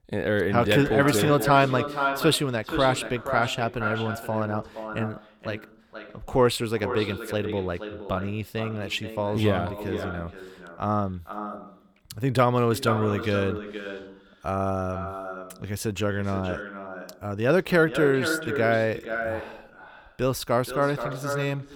or in How, Deadpool every too. single time. Like, especially when that crash, big crash happened and everyone's falling out. And like, of course there's like a big inflatable, like bunny thing that she falls yeah. on because you know, um, I think Domino was done really good. Um, like I said, Juggernaut. Uh, the other characters, the guy, uh, Bill Skarsgård, I think is his name.